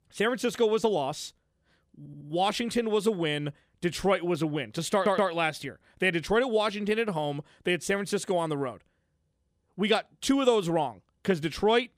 San Francisco was a loss. Washington was a win. Detroit was a win to start last year. They had Detroit and Washington at home. They had San Francisco on the road. We got two of those wrong because Detroit